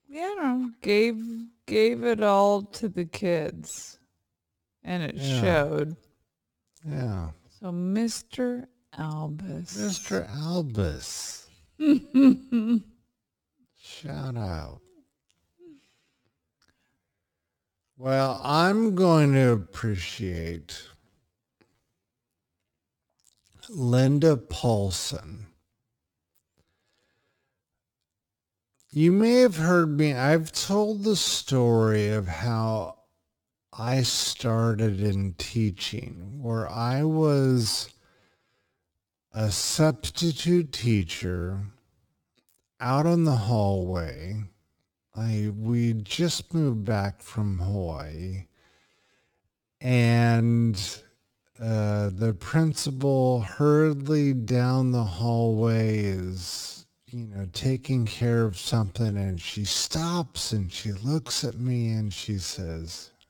you know, gave gave it all to the kids, and it yeah. showed. Yeah. So, Mr. Albus. Mr. Albus. Shout out. Well, I'm going to appreciate Linda Paulson. You may have heard me. I've told the story of how I started in teaching, where I was a substitute teacher out in the hallway. We just moved back from Hawaii, and. Uh, the principal hurriedly down the hallway is, you know, taking care of something, and she stops and she looks at me and she says,